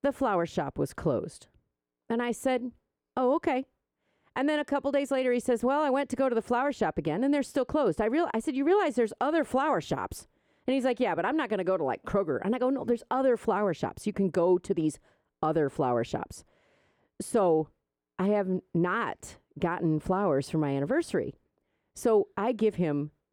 the flower shop was closed." And I said, "Oh, okay." And then a couple of days later, he says, "Well, I went to go to the flower shop again, and they're still closed." I real- I said, "You realize there's other flower shops." And he's like, yeah, but I'm not gonna go to like Kroger. And I go, no, there's other flower shops. You can go to these other flower shops. So I have not gotten flowers for my anniversary. So I give him